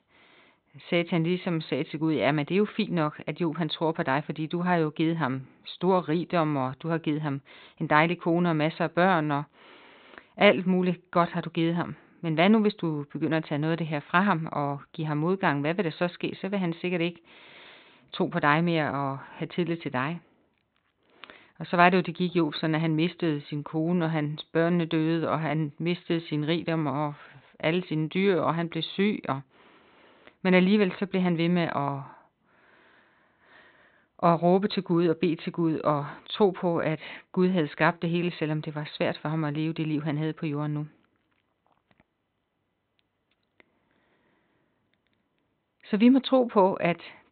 Satan ligesom sagde til Gud, ja, men det er jo fint nok, at Job han tror på dig, fordi du har jo givet ham stor rigdom, og du har givet ham en dejlig kone og masser af børn, og alt muligt godt har du givet ham. Men hvad nu, hvis du begynder at tage noget af det her fra ham, og give ham modgang, hvad vil der så ske? Så vil han sikkert ikke tro på dig mere og have tillid til dig. Og så var det jo, det gik jo op sådan, at han mistede sin kone, og hans børnene døde, og han mistede sin rigdom og alle sine dyr, og han blev syg. Og Men alligevel så blev han ved med at, at råbe til Gud og bede til Gud og tro på, at Gud havde skabt det hele, selvom det var svært for ham at leve det liv, han havde på jorden nu. Så vi må tro på, at